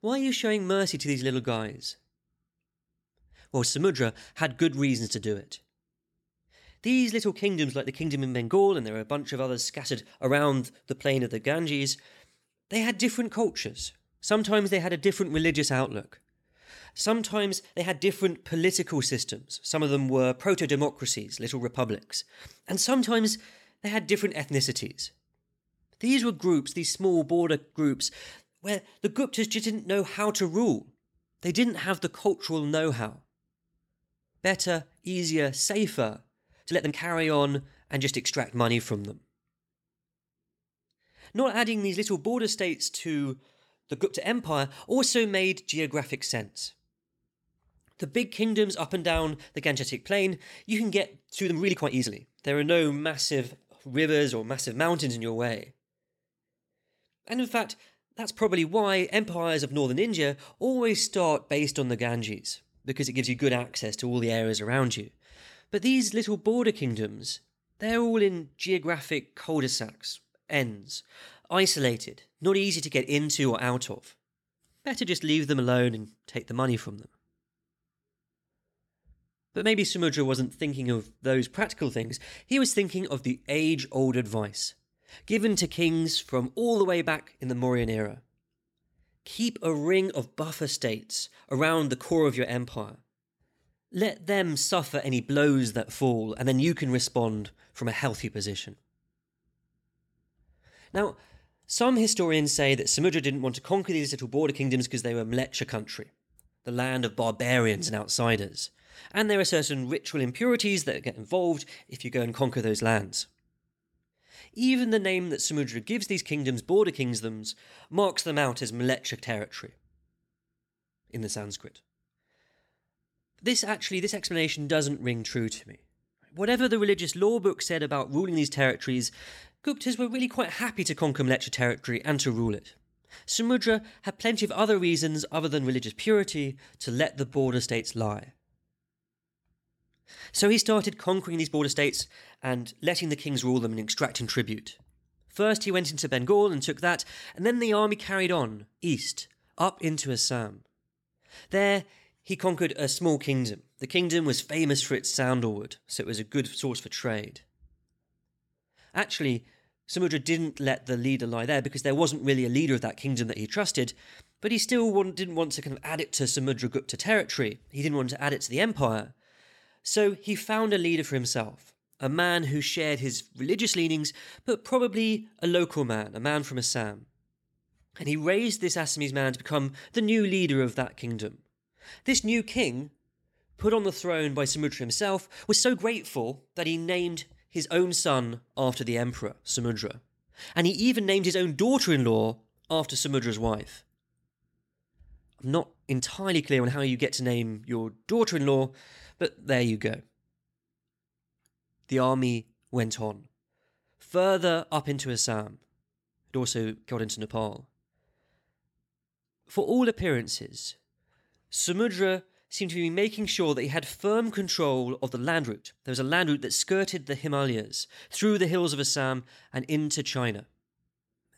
Why are you showing mercy to these little guys? Well, Samudra had good reasons to do it. These little kingdoms, like the kingdom in Bengal, and there are a bunch of others scattered around the plain of the Ganges, they had different cultures. Sometimes they had a different religious outlook. Sometimes they had different political systems. Some of them were proto democracies, little republics. And sometimes they had different ethnicities. These were groups, these small border groups, where the Guptas just didn't know how to rule. They didn't have the cultural know how. Better, easier, safer. To let them carry on and just extract money from them. Not adding these little border states to the Gupta Empire also made geographic sense. The big kingdoms up and down the Gangetic Plain, you can get to them really quite easily. There are no massive rivers or massive mountains in your way. And in fact, that's probably why empires of northern India always start based on the Ganges, because it gives you good access to all the areas around you. But these little border kingdoms, they're all in geographic cul de sacs, ends, isolated, not easy to get into or out of. Better just leave them alone and take the money from them. But maybe Sumudra wasn't thinking of those practical things, he was thinking of the age old advice given to kings from all the way back in the Mauryan era keep a ring of buffer states around the core of your empire. Let them suffer any blows that fall, and then you can respond from a healthy position. Now, some historians say that Samudra didn't want to conquer these little border kingdoms because they were Mleccha country, the land of barbarians and outsiders. And there are certain ritual impurities that get involved if you go and conquer those lands. Even the name that Samudra gives these kingdoms, border kingdoms, marks them out as Mleccha territory in the Sanskrit. This actually, this explanation doesn't ring true to me, whatever the religious law book said about ruling these territories, Guptas were really quite happy to conquer lecture territory and to rule it. Samudra had plenty of other reasons other than religious purity to let the border states lie. So he started conquering these border states and letting the kings rule them and extracting tribute. First, he went into Bengal and took that, and then the army carried on east up into Assam there he conquered a small kingdom the kingdom was famous for its sandalwood so it was a good source for trade actually samudra didn't let the leader lie there because there wasn't really a leader of that kingdom that he trusted but he still didn't want to kind of add it to samudragupta territory he didn't want to add it to the empire so he found a leader for himself a man who shared his religious leanings but probably a local man a man from assam and he raised this assamese man to become the new leader of that kingdom this new king, put on the throne by Samudra himself, was so grateful that he named his own son after the emperor, Samudra. And he even named his own daughter in law after Samudra's wife. I'm not entirely clear on how you get to name your daughter in law, but there you go. The army went on, further up into Assam, and also got into Nepal. For all appearances, sumudra seemed to be making sure that he had firm control of the land route there was a land route that skirted the himalayas through the hills of assam and into china